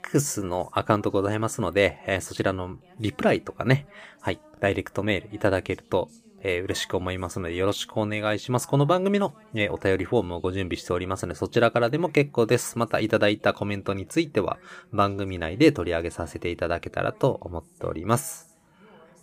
X のアカウントございますので、そちらのリプライとかね、はい、ダイレクトメールいただけると、えー、嬉しく思いますので、よろしくお願いします。この番組のお便りフォームをご準備しておりますので、そちらからでも結構です。またいただいたコメントについては、番組内で取り上げさせていただけたらと思っております